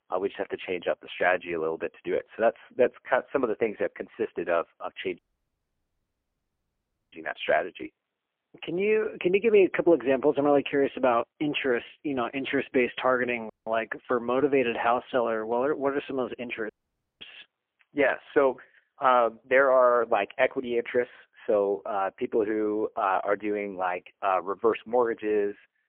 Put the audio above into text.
Uh, we just have to change up the strategy a little bit to do it. So that's that's kind of some of the things that have consisted of, of changing that strategy. Can you, can you give me a couple examples? I'm really curious about interest. You know, interest-based targeting, like for motivated house seller. Well, what are, what are some of those interests? Yeah, so um, there are like equity interests. So uh, people who uh, are doing like uh, reverse mortgages,